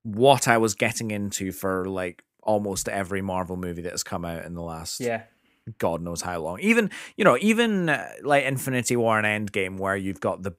what I was getting into for like almost every Marvel movie that has come out in the last. Yeah. God knows how long. Even you know, even uh, like Infinity War and Endgame, where you've got the